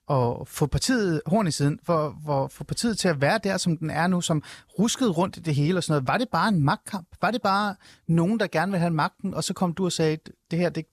og få partiet, i siden, for, for, for partiet til at være der, som den er nu, som ruskede rundt i det hele. Og sådan noget. Var det bare en magtkamp? Var det bare nogen, der gerne vil have en magten, og så kom du og sagde, at det her det,